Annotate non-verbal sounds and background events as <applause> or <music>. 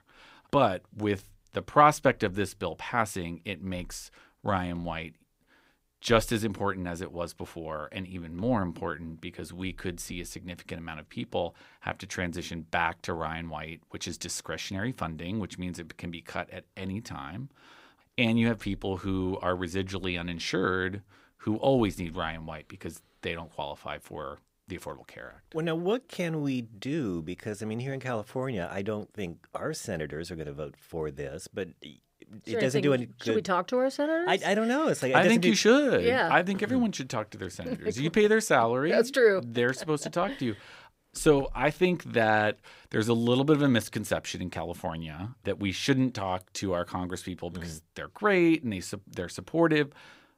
But with the prospect of this bill passing, it makes Ryan White just as important as it was before and even more important because we could see a significant amount of people have to transition back to Ryan White, which is discretionary funding, which means it can be cut at any time. And you have people who are residually uninsured who always need Ryan White because they don't qualify for. The Affordable Care Act. Well, now what can we do? Because I mean, here in California, I don't think our senators are going to vote for this, but sure, it doesn't think, do any. Good... Should we talk to our senators? I, I don't know. It's like it I think do... you should. Yeah, I think everyone should talk to their senators. You pay their salary. <laughs> That's true. They're supposed to talk to you. So I think that there's a little bit of a misconception in California that we shouldn't talk to our Congress people mm-hmm. because they're great and they they're supportive,